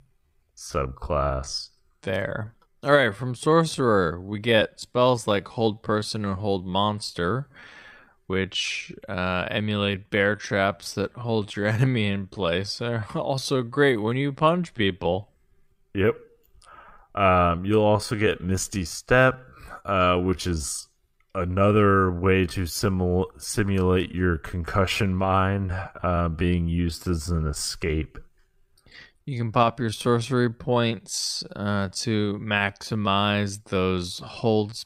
subclass there all right from sorcerer we get spells like hold person and hold monster which uh, emulate bear traps that hold your enemy in place are also great when you punch people. Yep, um, you'll also get Misty Step, uh, which is another way to simul- simulate your concussion mine uh, being used as an escape. You can pop your sorcery points uh, to maximize those hold